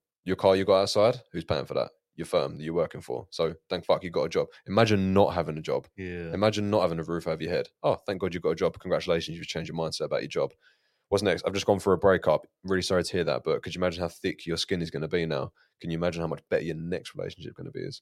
Your car you got outside, who's paying for that? Your firm that you're working for. So thank fuck you got a job. Imagine not having a job. Yeah. Imagine not having a roof over your head. Oh, thank God you got a job. Congratulations, you've changed your mindset about your job. What's next? I've just gone for a breakup. Really sorry to hear that, but could you imagine how thick your skin is going to be now? Can you imagine how much better your next relationship gonna be is?